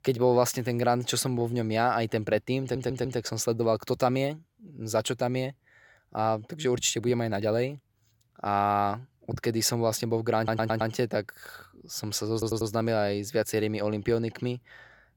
keď bol vlastne ten grant, čo som bol v ňom ja, aj ten predtým, tak som sledoval, kto tam je, za čo tam je. A, takže určite budem aj naďalej. A odkedy som vlastne bol v grante, tak som sa zoznámil aj s viacerými olimpionikmi,